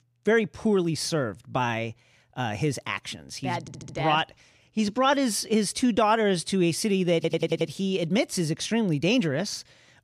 very poorly served by uh, his actions. He's Bad dad. brought. He's brought his, his two daughters to a city that he admits is extremely dangerous.